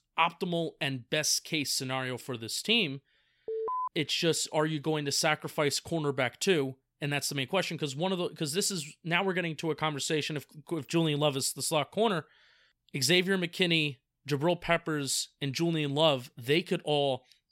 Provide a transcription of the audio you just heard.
optimal and best case scenario for this team. It's just are you going to sacrifice cornerback two? And that's the main question. Because one of the, because this is now we're getting to a conversation. If, if Julian Love is the slot corner, Xavier McKinney, Jabril Peppers, and Julian Love, they could all.